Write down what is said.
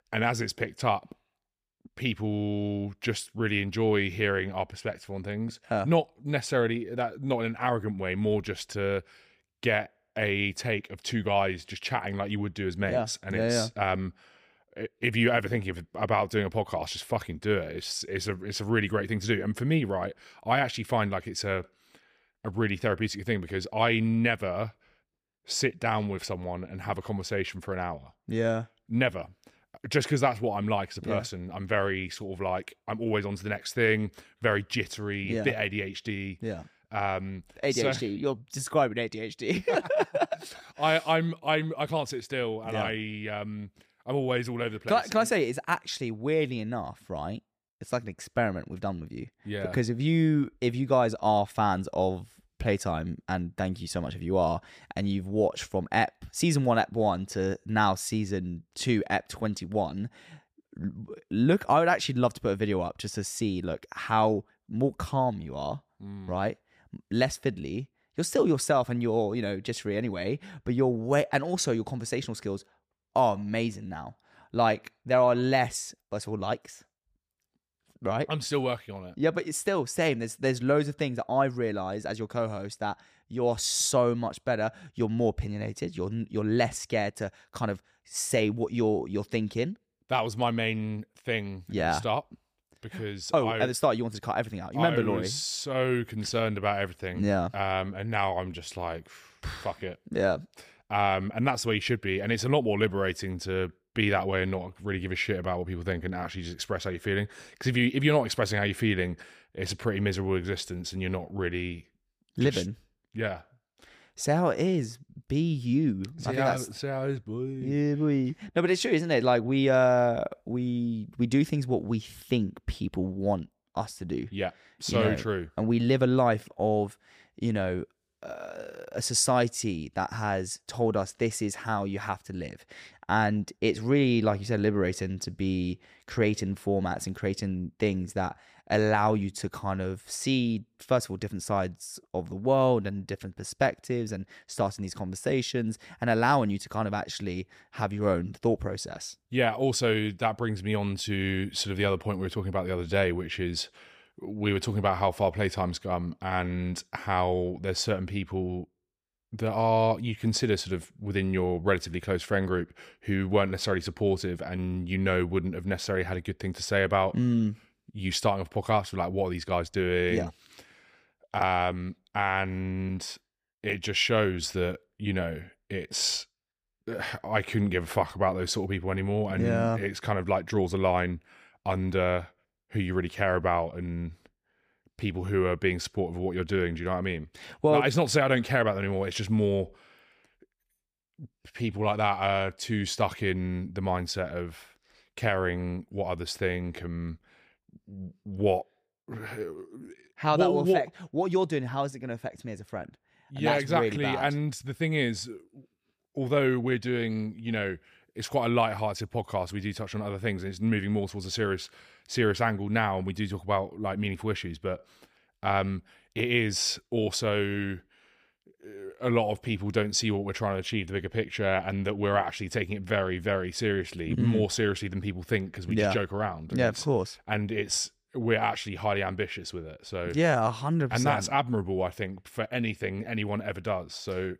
And as it's picked up, people just really enjoy hearing our perspective on things. Huh. Not necessarily that not in an arrogant way, more just to get a take of two guys just chatting like you would do as mates. Yeah. And yeah, it's yeah. um if you ever think about doing a podcast, just fucking do it. It's it's a it's a really great thing to do. And for me, right, I actually find like it's a a really therapeutic thing because I never sit down with someone and have a conversation for an hour. Yeah. Never. Just because that's what I'm like as a person. Yeah. I'm very sort of like I'm always on to the next thing, very jittery, yeah. a bit ADHD. Yeah. Um ADHD. So- you're describing ADHD. I, I'm I'm I can't sit still and yeah. I um, I'm always all over the place. Can I, can I say it is actually weirdly enough, right? It's like an experiment we've done with you. Yeah. Because if you if you guys are fans of playtime, and thank you so much if you are, and you've watched from Ep season one, Ep One to now season two, Ep 21, look, I would actually love to put a video up just to see look how more calm you are, mm. right? Less fiddly. You're still yourself and you're, you know, just free anyway, but you're way and also your conversational skills are amazing now like there are less but all likes right i'm still working on it yeah but it's still same there's there's loads of things that i've realized as your co-host that you're so much better you're more opinionated you're you're less scared to kind of say what you're you're thinking that was my main thing yeah stop because oh I, at the start you wanted to cut everything out you I Remember, was Laurie? so concerned about everything yeah um and now i'm just like fuck it yeah um, and that's the way you should be and it's a lot more liberating to be that way and not really give a shit about what people think and actually just express how you're feeling because if you if you're not expressing how you're feeling it's a pretty miserable existence and you're not really living just, yeah say how it is be you I think how, that's, say how it is boy yeah boy. no but it's true isn't it like we uh we we do things what we think people want us to do yeah so you know? true and we live a life of you know A society that has told us this is how you have to live. And it's really, like you said, liberating to be creating formats and creating things that allow you to kind of see, first of all, different sides of the world and different perspectives and starting these conversations and allowing you to kind of actually have your own thought process. Yeah, also, that brings me on to sort of the other point we were talking about the other day, which is. We were talking about how far playtime's come and how there's certain people that are you consider sort of within your relatively close friend group who weren't necessarily supportive and you know wouldn't have necessarily had a good thing to say about mm. you starting off a podcast. With like, what are these guys doing? Yeah. Um, and it just shows that, you know, it's I couldn't give a fuck about those sort of people anymore. And yeah. it's kind of like draws a line under. Who you really care about and people who are being supportive of what you're doing, do you know what I mean? Well like, it's not to say I don't care about them anymore, it's just more people like that are too stuck in the mindset of caring what others think and what how what, that will what, affect what you're doing, how is it gonna affect me as a friend? And yeah, exactly. Really and the thing is, although we're doing, you know. It's quite a light hearted podcast. We do touch on other things and it's moving more towards a serious, serious angle now. And we do talk about like meaningful issues, but um, it is also uh, a lot of people don't see what we're trying to achieve, the bigger picture, and that we're actually taking it very, very seriously, mm-hmm. more seriously than people think, because we yeah. just joke around. And, yeah, of course. And it's we're actually highly ambitious with it. So Yeah, a hundred percent. And that's admirable, I think, for anything anyone ever does. So